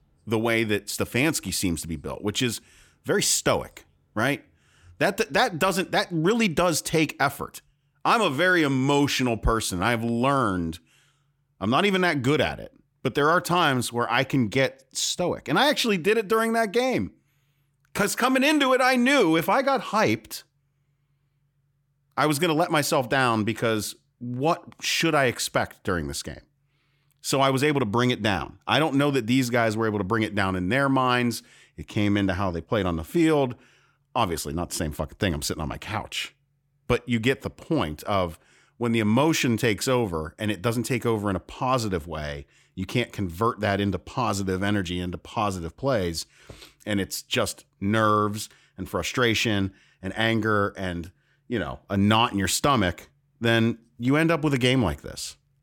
the way that Stefanski seems to be built, which is very stoic, right? That that doesn't that really does take effort. I'm a very emotional person. I've learned I'm not even that good at it. But there are times where I can get stoic. And I actually did it during that game. Because coming into it, I knew if I got hyped, I was going to let myself down because what should I expect during this game? So I was able to bring it down. I don't know that these guys were able to bring it down in their minds. It came into how they played on the field. Obviously, not the same fucking thing. I'm sitting on my couch. But you get the point of when the emotion takes over and it doesn't take over in a positive way. You can't convert that into positive energy, into positive plays, and it's just nerves and frustration and anger and you know, a knot in your stomach, then you end up with a game like this.